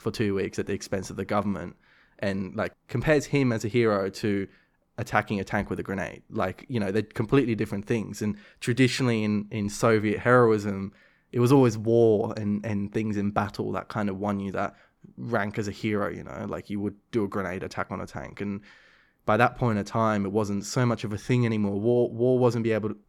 for two weeks at the expense of the government? And, like, compares him as a hero to attacking a tank with a grenade. Like, you know, they're completely different things. And traditionally in, in Soviet heroism, it was always war and and things in battle that kind of won you that rank as a hero, you know. Like you would do a grenade attack on a tank, and by that point in time, it wasn't so much of a thing anymore. War, war wasn't be able to,